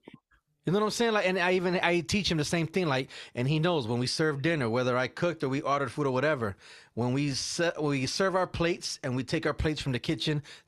You know what I'm saying? Like, and I even I teach him the same thing. Like, and he knows when we serve dinner, whether I cooked or we ordered food or whatever. When we set, we serve our plates and we take our plates from the kitchen